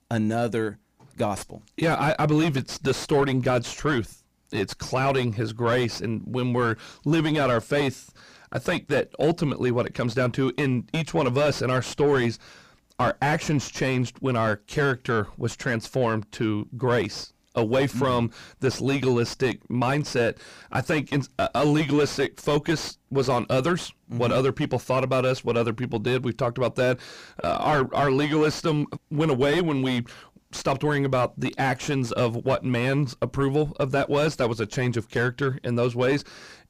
another gospel. Yeah, I, I believe it's distorting God's truth, it's clouding His grace. And when we're living out our faith, I think that ultimately what it comes down to in each one of us and our stories, our actions changed when our character was transformed to grace. Away from mm-hmm. this legalistic mindset, I think a legalistic focus was on others—what mm-hmm. other people thought about us, what other people did. We've talked about that. Uh, our our legalism went away when we stopped worrying about the actions of what man's approval of that was. That was a change of character in those ways.